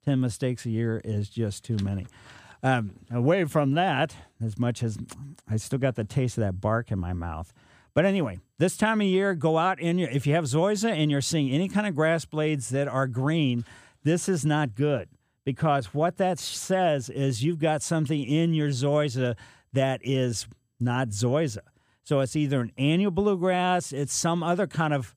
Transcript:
Ten mistakes a year is just too many. Um, away from that, as much as I still got the taste of that bark in my mouth. But anyway, this time of year, go out in your, if you have zoysia and you're seeing any kind of grass blades that are green, this is not good because what that says is you've got something in your zoysia that is not zoysia. So it's either an annual bluegrass, it's some other kind of